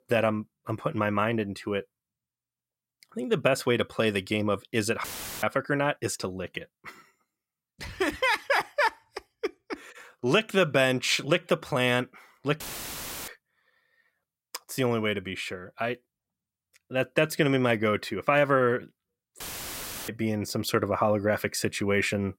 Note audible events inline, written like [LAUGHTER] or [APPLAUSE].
that I'm I'm putting my mind into it, I think the best way to play the game of is it holographic or not is to lick it. [LAUGHS] [LAUGHS] lick the bench, lick the plant, lick It's the only way to be sure. I. That, that's gonna be my go to. If I ever might be in some sort of a holographic situation,